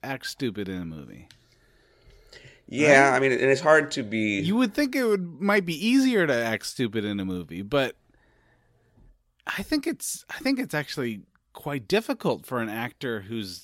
act stupid in a movie. Yeah, right? I mean, and it's hard to be You would think it would might be easier to act stupid in a movie, but I think it's I think it's actually quite difficult for an actor who's